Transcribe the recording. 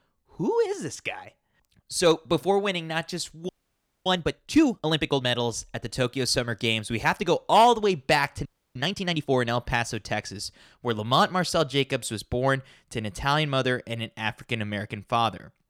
who is this guy? So, before winning not just one, but two Olympic gold medals at the Tokyo Summer Games, we have to go all the way back to 1994 in El Paso, Texas, where Lamont Marcel Jacobs was born to an Italian mother and an African American father.